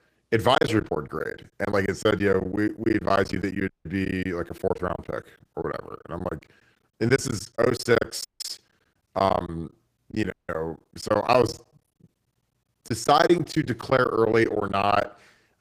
Advisory board grade, and like it said, you know, we, we advise you that you'd be like a fourth round pick or whatever. And I'm like, and this is 06, um, you know, so I was deciding to declare early or not,